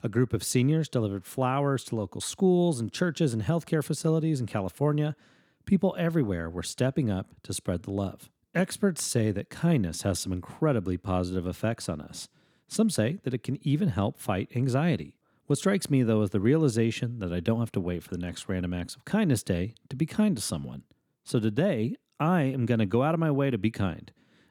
A group of seniors delivered flowers to local schools and churches and healthcare facilities in California. People everywhere were stepping up to spread the love. Experts say that kindness has some incredibly positive effects on us. Some say that it can even help fight anxiety. What strikes me, though, is the realization that I don't have to wait for the next random acts of kindness day to be kind to someone. So today, I am going to go out of my way to be kind.